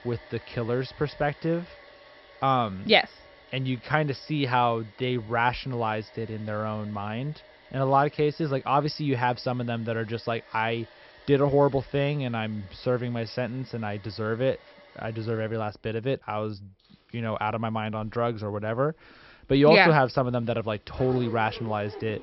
with the killer's perspective. Um, yes. And you kind of see how they rationalized it in their own mind in a lot of cases. Like, obviously, you have some of them that are just like, I did a horrible thing and I'm serving my sentence and I deserve it. I deserve every last bit of it. I was, you know, out of my mind on drugs or whatever. But you also yeah. have some of them that have like totally rationalized it.